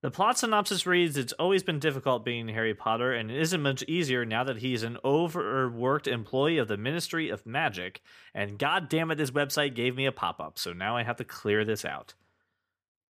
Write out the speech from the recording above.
The plot synopsis reads: It's always been difficult being Harry Potter, and it isn't much easier now that he's an overworked employee of the Ministry of Magic. And goddamn it, this website gave me a pop-up, so now I have to clear this out.